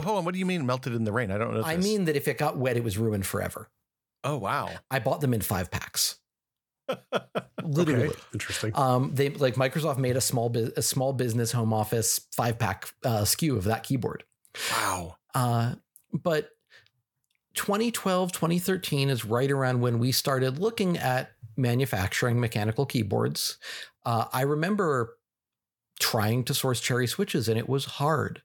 hold on, what do you mean melted in the rain? I don't know I this. mean that if it got wet it was ruined forever. Oh wow, I bought them in five packs. Literally okay. interesting. Um, they like Microsoft made a small, bu- a small business home office five pack uh, SKU of that keyboard. Wow. Uh, but 2012 2013 is right around when we started looking at manufacturing mechanical keyboards. Uh, I remember trying to source Cherry switches and it was hard.